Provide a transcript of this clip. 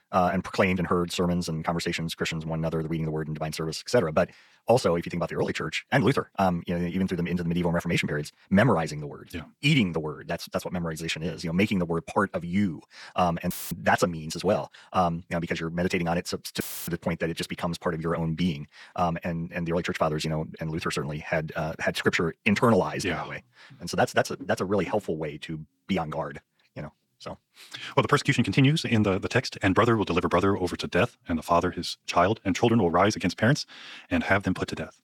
uh, and proclaimed and heard sermons and conversations christians and one another the reading of the word and divine service etc but also if you think about the early church and luther um you know even through them into the medieval and reformation periods memorizing the word yeah Eating the word—that's that's what memorization is, you know. Making the word part of you, um, and that's a means as well, um, you know, because you're meditating on it so, to the point that it just becomes part of your own being. Um, and and the early church fathers, you know, and Luther certainly had uh, had scripture internalized yeah. in that way. And so that's that's a that's a really helpful way to be on guard, you know. So. Well, the persecution continues in the, the text, and brother will deliver brother over to death, and the father his child, and children will rise against parents and have them put to death.